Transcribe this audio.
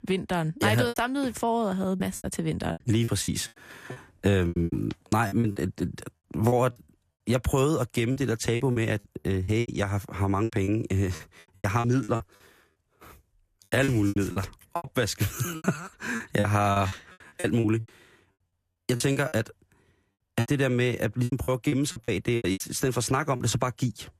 vinteren. Nej, jeg havde... du havde samlet i foråret og havde masser til vinteren. Lige præcis. Øhm, nej, men... Øh, hvor at jeg prøvede at gemme det der tabu med, at øh, hey, jeg har, har mange penge, øh, jeg har midler, alle mulige midler, opvaske, midler. jeg har alt muligt. Jeg tænker, at, at det der med at ligesom prøve at gemme sig bag det, og i stedet for at snakke om det, så bare